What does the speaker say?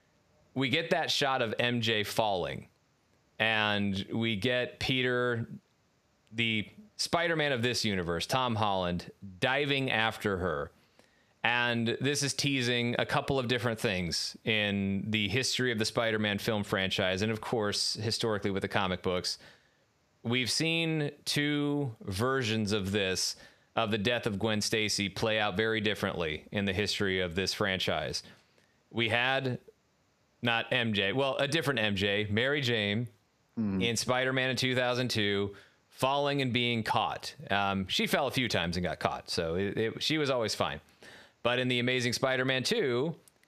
We get that shot of MJ falling, and we get Peter, the Spider Man of this universe, Tom Holland, diving after her. And this is teasing a couple of different things in the history of the Spider Man film franchise. And of course, historically, with the comic books, we've seen two versions of this, of the death of Gwen Stacy, play out very differently in the history of this franchise. We had not MJ, well, a different MJ, Mary Jane, mm. in Spider Man in 2002, falling and being caught. Um, she fell a few times and got caught. So it, it, she was always fine. But in the Amazing Spider-Man 2,